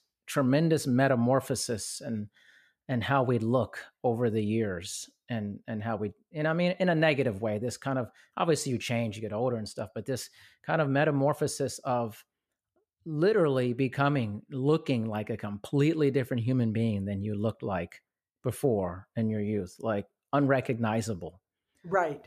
tremendous metamorphosis and and how we look over the years and and how we you i mean in a negative way this kind of obviously you change you get older and stuff but this kind of metamorphosis of Literally becoming looking like a completely different human being than you looked like before in your youth, like unrecognizable. Right.